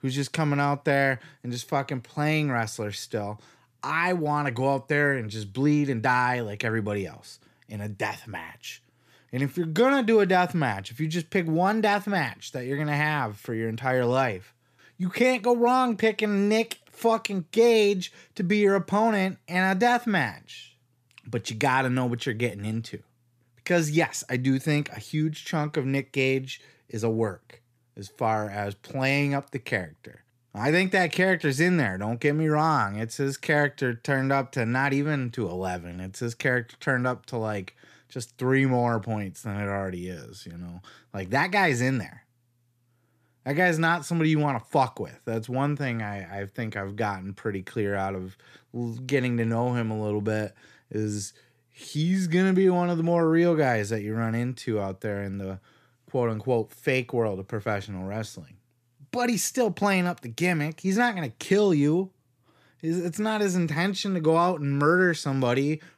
who's just coming out there and just fucking playing wrestler still i want to go out there and just bleed and die like everybody else in a death match and if you're going to do a death match, if you just pick one death match that you're going to have for your entire life, you can't go wrong picking Nick fucking Gage to be your opponent in a death match. But you got to know what you're getting into. Because yes, I do think a huge chunk of Nick Gage is a work as far as playing up the character. I think that character's in there, don't get me wrong. It's his character turned up to not even to 11. It's his character turned up to like just three more points than it already is you know like that guy's in there that guy's not somebody you want to fuck with that's one thing I, I think i've gotten pretty clear out of getting to know him a little bit is he's gonna be one of the more real guys that you run into out there in the quote-unquote fake world of professional wrestling but he's still playing up the gimmick he's not gonna kill you it's not his intention to go out and murder somebody